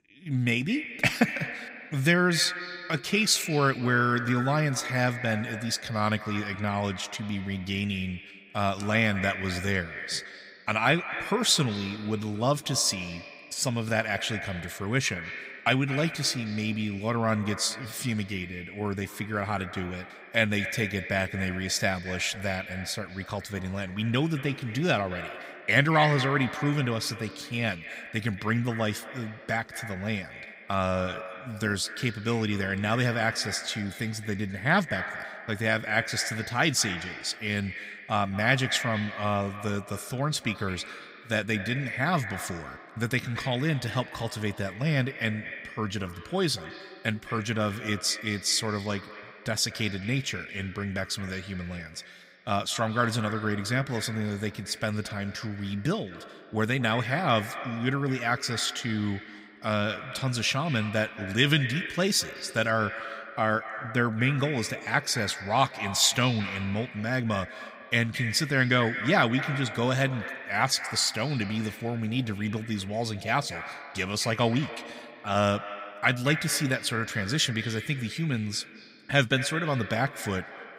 maybe there's a case for it where the alliance have been at least canonically acknowledged to be regaining uh, land that was theirs and i personally would love to see some of that actually come to fruition i would like to see maybe lauderon gets fumigated or they figure out how to do it and they take it back and they reestablish that and start recultivating land we know that they can do that already anderal has already proven to us that they can they can bring the life back to the land uh, there's capability there and now they have access to things that they didn't have back then like they have access to the tide sages and uh, magics from uh, the, the thorn speakers that they didn't have before, that they can call in to help cultivate that land and purge it of the poison and purge it of its its sort of like desiccated nature and bring back some of the human lands. Uh, strongguard is another great example of something that they could spend the time to rebuild, where they now have literally access to uh, tons of shaman that live in deep places that are, are their main goal is to access rock and stone and molten magma and can sit there and go yeah we can just go ahead and ask the stone to be the form we need to rebuild these walls and castle give us like a week uh, i'd like to see that sort of transition because i think the humans have been sort of on the back foot